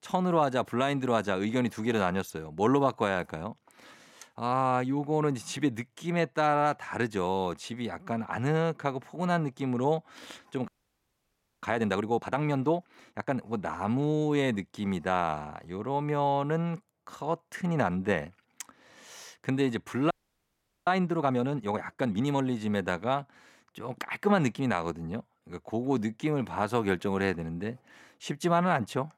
천으로 하자 블라인드로 하자 의견이 두 개로 나뉘었어요 뭘로 바꿔야 할까요 아~ 요거는 집의 느낌에 따라 다르죠 집이 약간 아늑하고 포근한 느낌으로 좀 가야 된다 그리고 바닥면도 약간 뭐 나무의 느낌이다. 이러면은 커튼이 난데. 근데 이제 블라인드로 가면은 요거 약간 미니멀리즘에다가 좀 깔끔한 느낌이 나거든요. 그 그러니까 고고 느낌을 봐서 결정을 해야 되는데 쉽지만은 않죠.